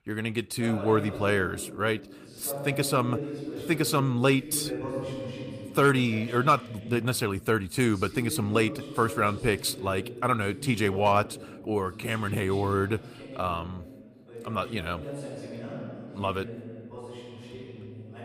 you're gonna get two worthy players right think of some think of some late 30 or not necessarily 32, but think of some late first round picks like, I don't know, TJ Watt or Cameron Hayward. Um, I'm not, you know, love it.